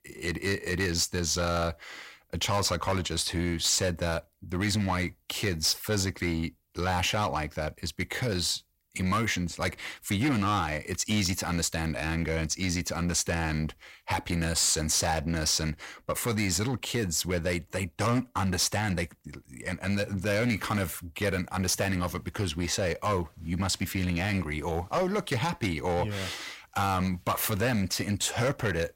it it, it is. There's a, a child psychologist who said that the reason why kids physically lash out like that is because emotions, like for you and I, it's easy to understand anger and it's easy to understand happiness and sadness. And, but for these little kids where they, they don't understand, they, and, and the, they only kind of get an understanding of it because we say, oh, you must be feeling angry or, oh, look, you're happy or, yeah. um, but for them to interpret it